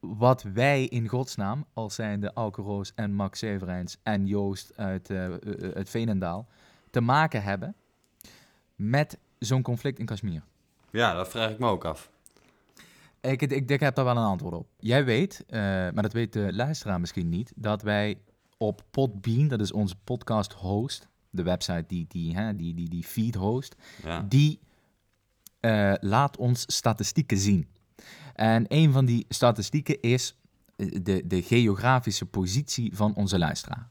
wat wij in godsnaam, als zijnde Alkeroos en Max Severijns en Joost uit, uh, uit Veenendaal, te maken hebben met zo'n conflict in Kashmir. Ja, dat vraag ik me ook af. Ik denk, ik, ik heb daar wel een antwoord op. Jij weet, uh, maar dat weet de luisteraar misschien niet, dat wij op Podbean, dat is onze podcast host, de website die, die, die, hè, die, die, die feed host, ja. die uh, laat ons statistieken zien. En een van die statistieken is de, de geografische positie van onze luisteraar.